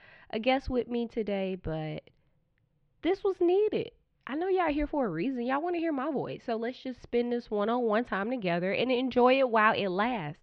a guest with me today but this was needed i know y'all are here for a reason y'all want to hear my voice so let's just spend this one-on-one time together and enjoy it while it